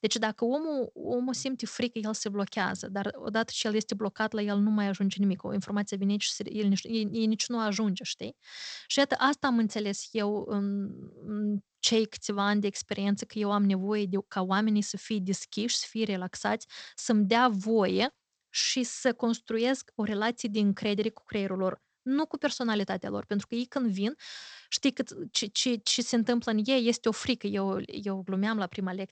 Deci, dacă omul, omul simte frică, el se blochează, dar odată ce el este blocat, la el nu mai ajunge nimic. O informație vine și el nici, el, el nici nu ajunge, știi. Și atât. asta am înțeles eu în cei câțiva ani de experiență: că eu am nevoie de, ca oamenii să fie deschiși, să fie relaxați, să-mi dea voie și să construiesc o relație de încredere cu creierul lor. Nu cu personalitatea lor, pentru că ei când vin, știi, că ce, ce, ce se întâmplă în ei este o frică. Eu, eu glumeam la prima